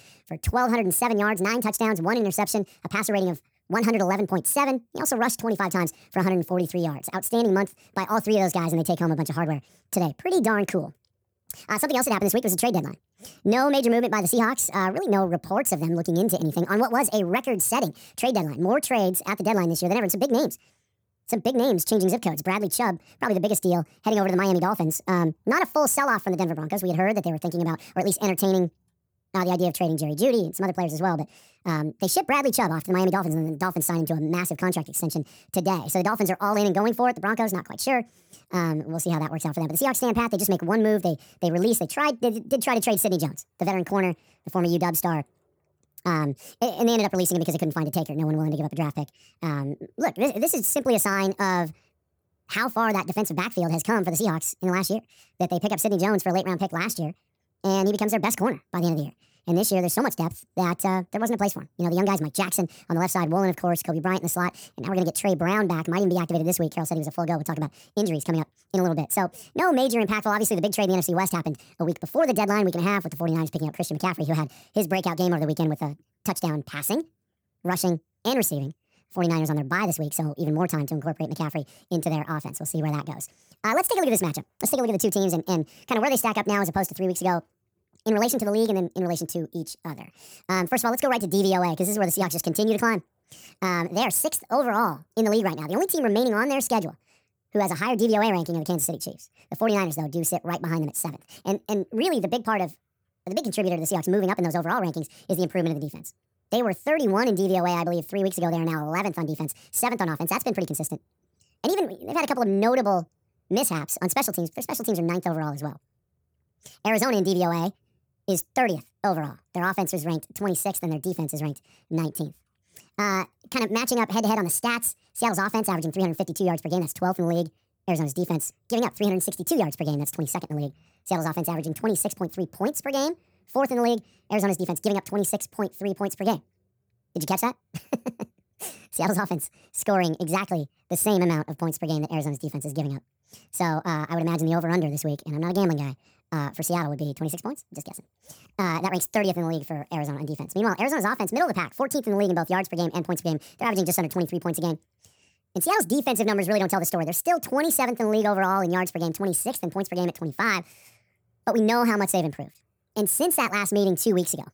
for 1207 yards 9 touchdowns 1 interception a passer rating of 111.7 he also rushed 25 times for 143 yards outstanding month by all three of those guys and they take home a bunch of hardware today pretty darn cool uh, something else that happened this week was the trade deadline no major movement by the Seahawks. Uh, really, no reports of them looking into anything on what was a record setting trade deadline. More trades at the deadline this year than ever. And some big names. Some big names changing zip codes. Bradley Chubb, probably the biggest deal, heading over to the Miami Dolphins. Um, not a full sell off from the Denver Broncos. We had heard that they were thinking about, or at least entertaining, uh, the idea of trading Jerry Judy and some other players as well. But um, they ship Bradley Chubb off to the Miami Dolphins, and the Dolphins sign him to a massive contract extension today. So the Dolphins are all in and going for it. The Broncos not quite sure. Um, we'll see how that works out for them. But the Seahawks stand pat. They just make one move. They they release. They tried did did try to trade Sidney Jones, the veteran corner, the former UW star. Um, it, and they ended up releasing him because they couldn't find a taker. No one willing to give up a draft pick. Um, look, this, this is simply a sign of how far that defensive backfield has come for the Seahawks in the last year. That they pick up Sidney Jones for a late round pick last year, and he becomes their best corner by the end of the year. And this year, there's so much depth that uh, there wasn't a place for him you know the young guys Mike Jackson on the left side Woolen of course Kobe Bryant in the slot and now we're going to get Trey Brown back might even be activated this week Carroll said he was a full go we'll talk about injuries coming up in a little bit so no major impactful obviously the big trade in the NFC West happened a week before the deadline week and a half with the 49ers picking up Christian McCaffrey who had his breakout game over the weekend with a touchdown passing rushing and receiving 49ers on their bye this week. So, even more time to incorporate McCaffrey into their offense. We'll see where that goes. Uh, let's take a look at this matchup. Let's take a look at the two teams and, and kind of where they stack up now as opposed to three weeks ago in relation to the league and then in relation to each other. Um, first of all, let's go right to DVOA because this is where the Seahawks just continue to climb. Um, they are sixth overall in the league right now. The only team remaining on their schedule. Who has a higher DVOA ranking of the Kansas City Chiefs? The 49ers, though, do sit right behind them at seventh. And, and really, the big part of the big contributor to the Seahawks moving up in those overall rankings is the improvement of the defense. They were 31 in DVOA, I believe, three weeks ago. They are now 11th on defense, seventh on offense. That's been pretty consistent. And even they've had a couple of notable mishaps on special teams, but their special teams are ninth overall as well. Arizona in DVOA is 30th overall. Their offense is ranked 26th and their defense is ranked 19th. Uh, kind of matching up head to head on the stats Seattle's offense averaging 352 yards per game. That's 12th in the league. Arizona's defense giving up 362 yards per game. That's 22nd in the league. Seattle's offense averaging 26.3 points per game. Fourth in the league. Arizona's defense giving up 26.3 points per game. Did you catch that? Seattle's offense scoring exactly the same amount of points per game that Arizona's defense is giving up. So uh, I would imagine the over under this week, and I'm not a gambling guy, uh, for Seattle would be 26 points. I'm just guessing. Uh, that ranks 30th in the league for Arizona on defense. Meanwhile, Arizona's offense, middle of the pack, 14th in the league in both yards per game and points per game. They're averaging just under 23 points a game. And Seattle's defensive numbers really don't tell the story. They're still 27th in the league overall in yards per game, 26th in points per game at 25. But we know how much they've improved. And since that last meeting two weeks ago,